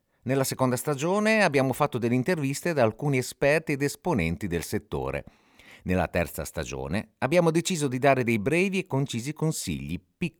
Nella seconda stagione abbiamo fatto delle interviste da alcuni esperti ed esponenti del settore. Nella terza stagione abbiamo deciso di dare dei brevi e concisi consigli,